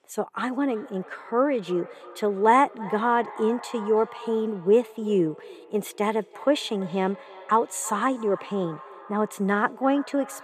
So, I want to encourage you to let God into your pain with you instead of pushing him outside your pain. Now, it's not going to